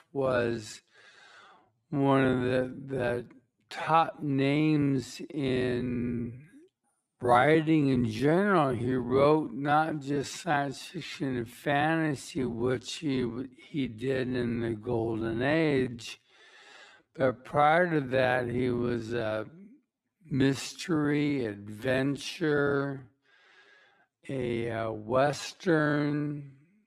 was one of the, the top names in writing in general. He wrote not just science fiction and fantasy, which he he did in the Golden Age, but prior to that, he was a mystery, adventure, a, a western,